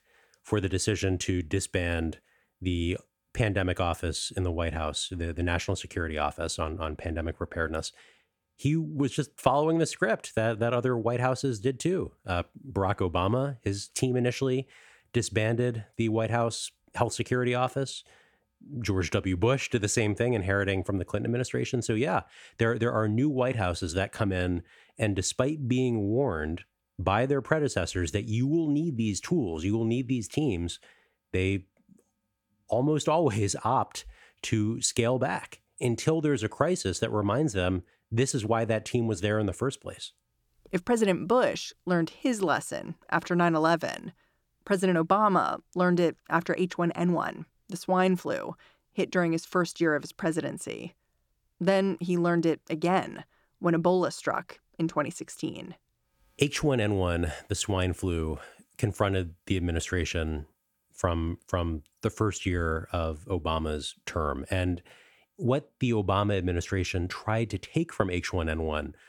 for the decision to disband the pandemic office in the white house the the national security office on on pandemic preparedness he was just following the script that, that other White Houses did too. Uh, Barack Obama, his team initially disbanded the White House Health Security Office. George W. Bush did the same thing, inheriting from the Clinton administration. So, yeah, there, there are new White Houses that come in. And despite being warned by their predecessors that you will need these tools, you will need these teams, they almost always opt to scale back until there's a crisis that reminds them this is why that team was there in the first place if president bush learned his lesson after 9-11 president obama learned it after h1n1 the swine flu hit during his first year of his presidency then he learned it again when ebola struck in 2016 h1n1 the swine flu confronted the administration from, from the first year of obama's term and what the Obama administration tried to take from H1N1